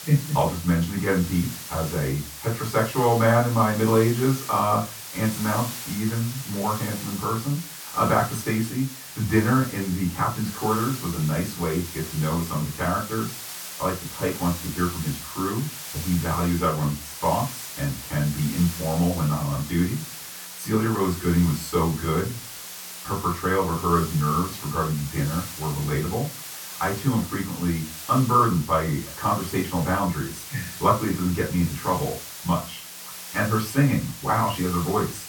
I'll just mention again, Pete, as a heterosexual man in my middle ages, uh, Anson Mount even more handsome in person. Uh, back to Stacy, the dinner in the captain's quarters was a nice way to get to know some of the characters. I like that Pike wants to hear from his crew that he values everyone's thoughts and can be informal when not on duty. Celia Rose Gooding was so good; her portrayal of her as nerves regarding the dinner were relatable i too am frequently unburdened by conversational boundaries luckily it doesn't get me into trouble much and her singing wow she has a voice